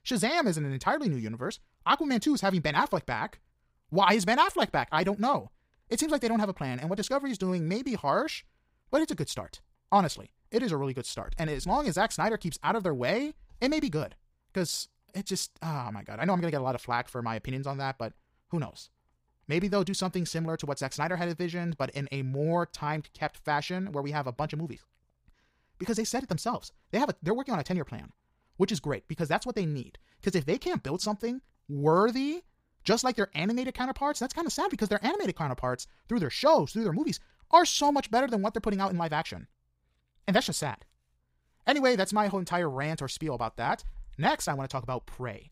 Shazam is in an entirely new universe. Aquaman 2 is having Ben Affleck back. Why is Ben Affleck back? I don't know. It seems like they don't have a plan. And what Discovery is doing may be harsh, but it's a good start. Honestly, it is a really good start. And as long as Zack Snyder keeps out of their way, it may be good. Because it just. Oh my God! I know I'm gonna get a lot of flack for my opinions on that, but who knows? Maybe they'll do something similar to what Zack Snyder had envisioned, but in a more timed, kept fashion, where we have a bunch of movies. Because they said it themselves, they have a—they're working on a ten-year plan, which is great because that's what they need. Because if they can't build something worthy. Just like their animated counterparts, that's kind of sad because their animated counterparts, through their shows, through their movies, are so much better than what they're putting out in live action. And that's just sad. Anyway, that's my whole entire rant or spiel about that. Next, I want to talk about Prey.